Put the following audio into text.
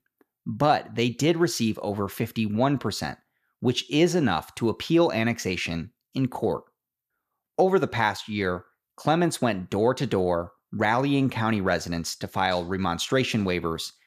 but they did receive over 51%, which is enough to appeal annexation in court. Over the past year, Clements went door to door, rallying county residents to file remonstration waivers